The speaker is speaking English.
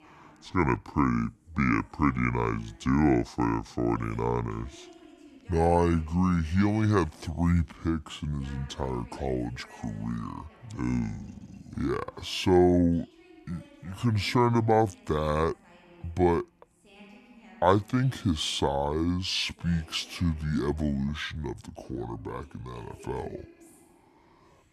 it's gonna pretty be a pretty nice duo for the 49ers no i agree he only had three picks in his entire college career Ooh. yeah so you're concerned about that but I think his size speaks to the evolution of the cornerback in the NFL.